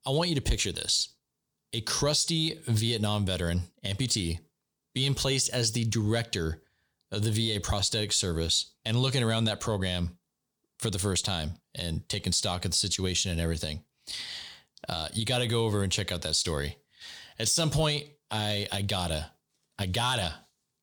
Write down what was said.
I want you to picture this a crusty Vietnam veteran amputee being placed as the director of the VA prosthetic service and looking around that program for the first time and taking stock of the situation and everything. Uh, you got to go over and check out that story. At some point, I got to, I got to